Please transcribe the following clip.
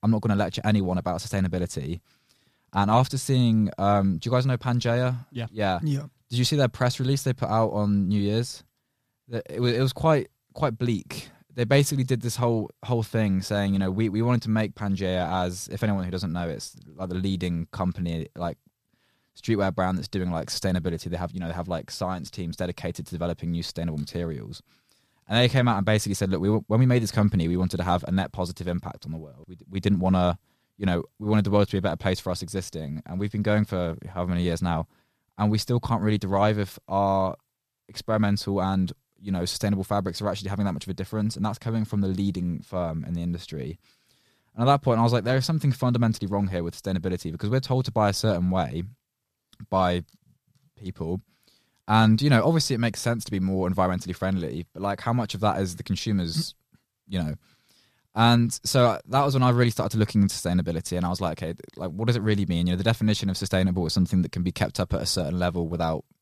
I'm not going to lecture anyone about sustainability. And after seeing, um, do you guys know Pangea? Yeah. yeah, yeah. Did you see their press release they put out on New Year's? It was, it was quite, quite bleak. They basically did this whole, whole thing saying, you know, we, we wanted to make Pangea as if anyone who doesn't know it's like the leading company, like streetwear brand that's doing like sustainability. They have you know they have like science teams dedicated to developing new sustainable materials. And they came out and basically said, look, we when we made this company, we wanted to have a net positive impact on the world. We we didn't want to. You know, we wanted the world to be a better place for us existing. And we've been going for however many years now. And we still can't really derive if our experimental and, you know, sustainable fabrics are actually having that much of a difference. And that's coming from the leading firm in the industry. And at that point, I was like, there is something fundamentally wrong here with sustainability because we're told to buy a certain way by people. And, you know, obviously it makes sense to be more environmentally friendly. But, like, how much of that is the consumer's, you know, and so that was when i really started looking into sustainability and i was like okay like what does it really mean you know the definition of sustainable is something that can be kept up at a certain level without